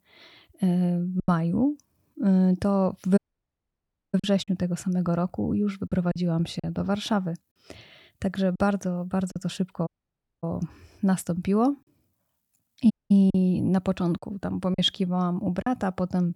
w maju, to we wrześniu tego samego roku już wyprowadziłam się do Warszawy. Także bardzo bardzo to szybko nastąpiło. I na początku tam pomieszkiwałam u brata, potem,